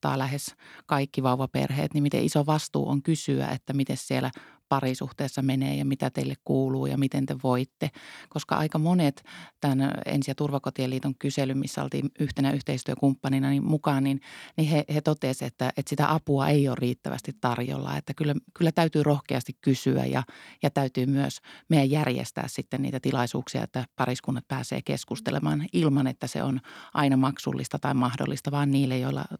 lähes kaikki vauvaperheet, niin miten iso vastuu on kysyä, että miten siellä parisuhteessa menee ja mitä teille kuuluu ja miten te voitte, koska aika monet tämän ensi- ja turvakotieliiton kysely, missä oltiin yhtenä yhteistyökumppanina niin mukaan, niin, niin he, he totesivat, että, että sitä apua ei ole riittävästi tarjolla. Että kyllä, kyllä täytyy rohkeasti kysyä ja, ja täytyy myös meidän järjestää sitten niitä tilaisuuksia, että pariskunnat pääsee keskustelemaan ilman, että se on aina maksullista tai mahdollista, vaan niille, joilla